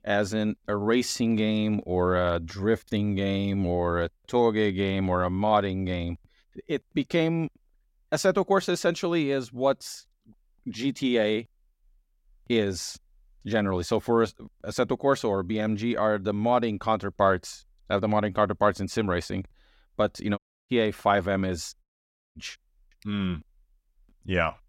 as in a racing game or a drifting game or a toge game or a modding game. It became a set of course essentially is what's gta is generally so for uh, assetto course or bmg are the modding counterparts of uh, the modding counterparts in sim racing but you know gta 5m is huge mm. yeah